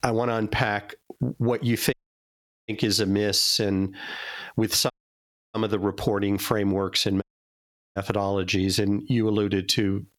i want to unpack what you think is amiss and with some of the reporting frameworks and methodologies and you alluded to